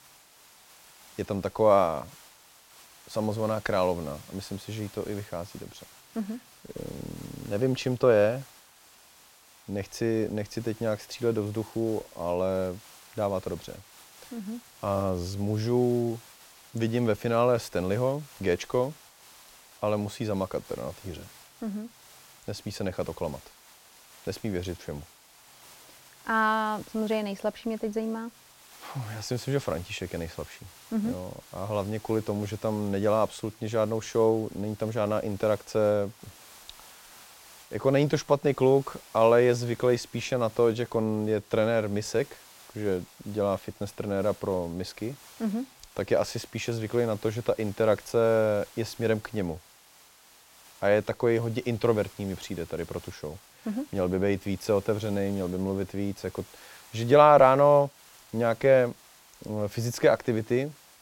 Je tam taková samozvaná královna a myslím si, že jí to i vychází dobře. Uh-huh. Um, nevím, čím to je. Nechci, nechci teď nějak střílet do vzduchu, ale dává to dobře. Uh-huh. A z mužů vidím ve finále Stanleyho, Gčko, ale musí zamakat teda na týře. Uh-huh. Nesmí se nechat oklamat. Nesmí věřit všemu. A samozřejmě nejslabší mě teď zajímá? Já si myslím, že František je nejslabší. Uh-huh. Jo, a hlavně kvůli tomu, že tam nedělá absolutně žádnou show, není tam žádná interakce. Jako není to špatný kluk, ale je zvyklý spíše na to, že kon je trenér misek. Že dělá fitness trenéra pro misky, uh-huh. tak je asi spíše zvyklý na to, že ta interakce je směrem k němu. A je takový hodně introvertní mi přijde tady pro tu show. Uh-huh. Měl by být více otevřený, měl by mluvit víc, jako... Že dělá ráno nějaké no, fyzické aktivity,